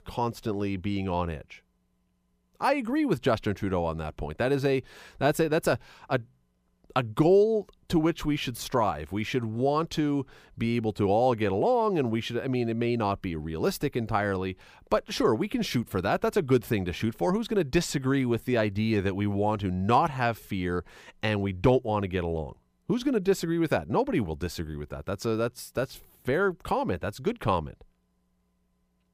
constantly being on edge. I agree with Justin Trudeau on that point. That is a that's a that's a, a a goal to which we should strive. We should want to be able to all get along and we should I mean it may not be realistic entirely, but sure we can shoot for that. That's a good thing to shoot for. Who's going to disagree with the idea that we want to not have fear and we don't want to get along? Who's going to disagree with that? Nobody will disagree with that. That's a that's that's fair comment. That's good comment.